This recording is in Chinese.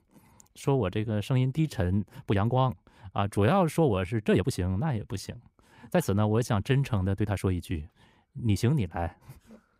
，说我这个声音低沉不阳光，啊，主要说我是这也不行那也不行。在此呢，我想真诚的对他说一句：“你行你来